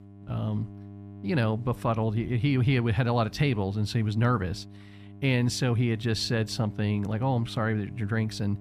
um, you know, befuddled. He, he, he had, had a lot of tables and so he was nervous. And so he had just said something like, Oh, I'm sorry, your drinks. And